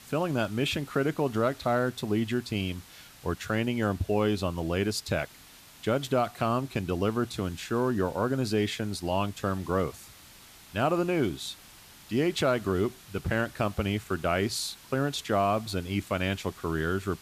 filling that mission-critical direct hire to lead your team or training your employees on the latest tech judge.com can deliver to ensure your organization's long-term growth. now to the news. dhi group, the parent company for dice clearance jobs and e-financial careers,